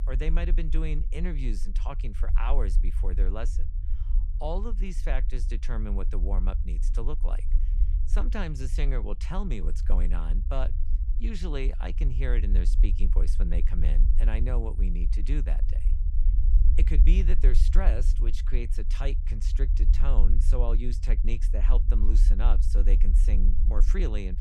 or they might have been doing interviews and talking for hours before their lesson. All of these factors determine what the warm up needs to look like. Sometimes the singer will tell me what's going on, but usually I can hear it in their speaking voice when they come in and I know what we need to do that day. It could be that they're stressed, which creates a tight constricted tone, so I'll use techniques that help them loosen up so they can sing more freely and